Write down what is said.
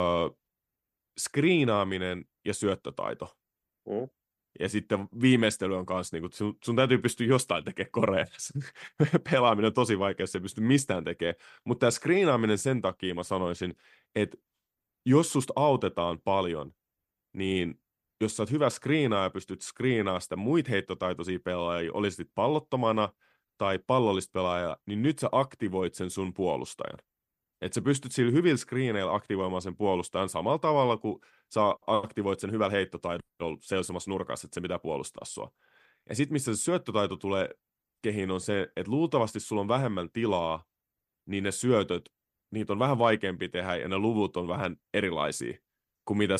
screenaaminen ja syöttötaito. Mm. Ja sitten viimeistely on myös. Niin sun, sun täytyy pystyä jostain tekemään koreassa. Pelaaminen on tosi vaikeaa, se ei pysty mistään tekemään, mutta tämä screenaaminen sen takia mä sanoisin, et jos susta autetaan paljon, niin jos sä oot hyvä screena ja pystyt screenaa sitä muita heittotaitoisia pelaajia, olisit pallottomana tai pallollista pelaajaa, niin nyt sä aktivoit sen sun puolustajan. Että sä pystyt sillä hyvillä screeneillä aktivoimaan sen puolustajan samalla tavalla, ku sä aktivoit sen hyvällä se samassa nurkassa, että se pitää puolustaa sua. Ja sitten missä se syöttötaito tulee kehin on se, että luultavasti sulla on vähemmän tilaa, niin ne syötöt niitä on vähän vaikeampi tehdä ja ne luvut on vähän erilaisia kuin mitä